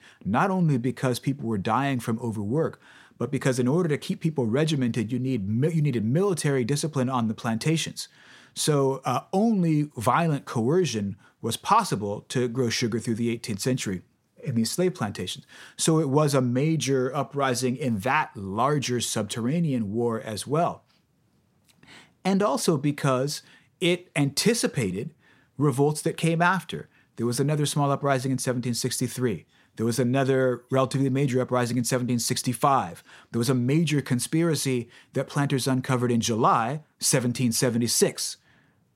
not only because people were dying from overwork, but because in order to keep people regimented, you need you needed military discipline on the plantations. So, uh, only violent coercion was possible to grow sugar through the 18th century in these slave plantations. So, it was a major uprising in that larger subterranean war as well. And also because it anticipated revolts that came after. There was another small uprising in 1763, there was another relatively major uprising in 1765, there was a major conspiracy that planters uncovered in July 1776.